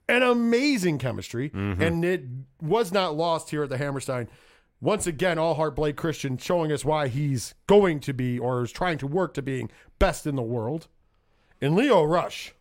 an amazing chemistry. Mm-hmm. And it was not lost here at the Hammerstein. Once again, all heart Blake Christian showing us why he's going to be or is trying to work to being best in the world. And Leo Rush,